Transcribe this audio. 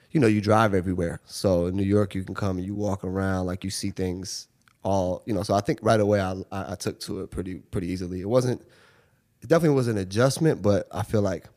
you know you drive everywhere. So in New York, you can come and you walk around. Like you see things all you know. So I think right away I I, I took to it pretty pretty easily. It wasn't. It definitely was an adjustment, but I feel like